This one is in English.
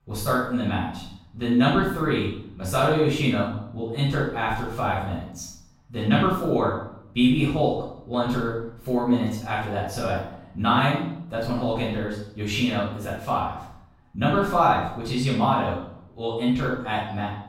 We'll start in the match. The number 3, Masato Yoshino will enter after 5 minutes. The number 4, BB Hulk will enter 4 minutes after that so at 9 that's when Hulk enters. Yoshino is at five. Number five, which is Yamato, will enter at ma-